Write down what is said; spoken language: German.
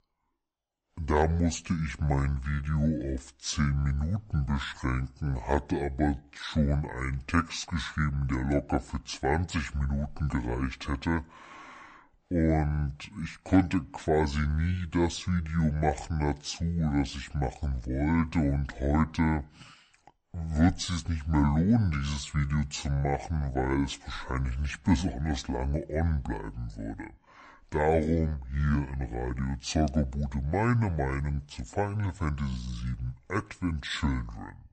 Da musste ich mein Video auf 10 Minuten beschränken, hatte aber schon einen Text geschrieben, der locker für 20 Minuten gereicht hätte. Und ich konnte quasi nie das Video machen dazu, das ich machen wollte, und heute würde es nicht mehr lohnen, dieses Video zu machen, weil es wahrscheinlich nicht besonders lange on bleiben würde. Darum hier in Radio Zockerbude meine Meinung zu Final Fantasy VII Advent Children.